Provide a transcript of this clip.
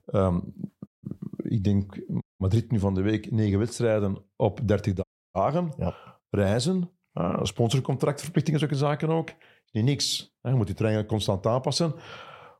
ik denk Madrid nu van de week, negen wedstrijden op 30 dagen. Ja. Reizen, uh, sponsor-contractverplichtingen, zulke zaken ook Niet niks. Uh, je moet die trainingen constant aanpassen.